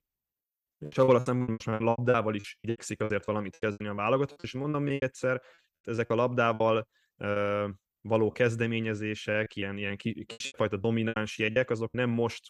és ha valószínűleg nem mondom, most már labdával is igyekszik azért valamit kezdeni a válogatott, és mondom még egyszer, tehát ezek a labdával, uh, való kezdeményezések, ilyen, ilyen kisebb fajta domináns jegyek, azok nem most